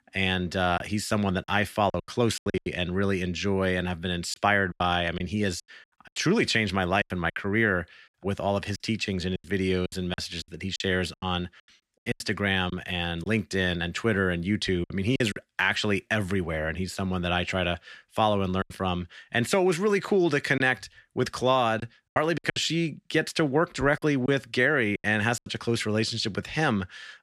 and uh, he's someone that i follow closely and really enjoy and have been inspired by i mean he has truly changed my life and my career with all of his teachings and his videos and messages that he shares on Instagram and LinkedIn and Twitter and YouTube. I mean, he is actually everywhere and he's someone that I try to follow and learn from. And so it was really cool to connect with Claude, partly because she gets to work directly with Gary and has such a close relationship with him.